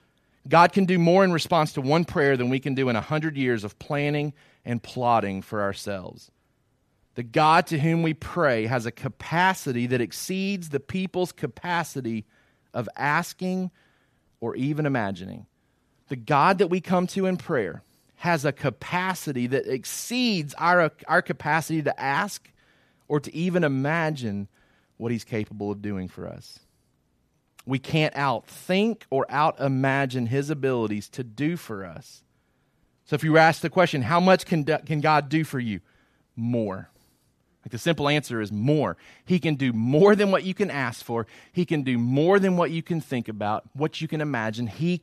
God can do more in response to one prayer than we can do in a hundred years of planning and plotting for ourselves. The God to whom we pray has a capacity that exceeds the people's capacity of asking or even imagining. The God that we come to in prayer. Has a capacity that exceeds our, our capacity to ask or to even imagine what he's capable of doing for us. We can't outthink or outimagine his abilities to do for us. So if you were asked the question, how much can, can God do for you? More. Like the simple answer is more. He can do more than what you can ask for, he can do more than what you can think about, what you can imagine. He